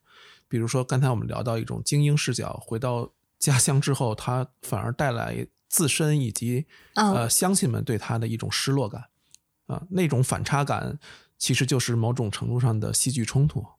，比如说刚才我们聊到一种精英视角，回到家乡之后，它反而带来。自身以及、oh. 呃乡亲们对他的一种失落感，啊、呃，那种反差感其实就是某种程度上的戏剧冲突